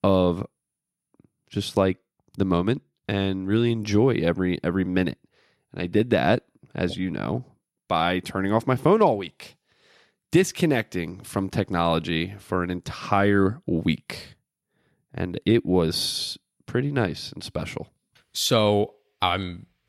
of just like the moment and really enjoy every every minute. And I did that, as you know, by turning off my phone all week. Disconnecting from technology for an entire week. And it was pretty nice and special. So, I'm